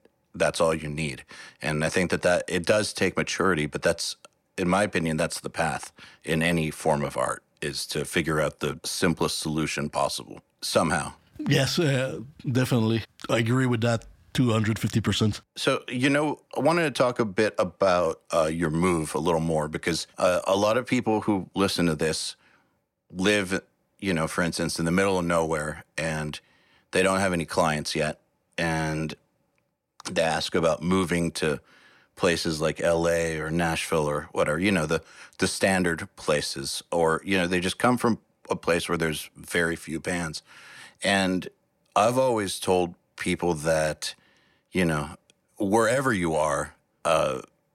that's all you need. And I think that, that it does take maturity, but that's, in my opinion, that's the path in any form of art is to figure out the simplest solution possible somehow yes uh, definitely i agree with that 250% so you know i wanted to talk a bit about uh, your move a little more because uh, a lot of people who listen to this live you know for instance in the middle of nowhere and they don't have any clients yet and they ask about moving to Places like LA or Nashville or whatever, you know, the, the standard places, or, you know, they just come from a place where there's very few bands. And I've always told people that, you know, wherever you are, uh,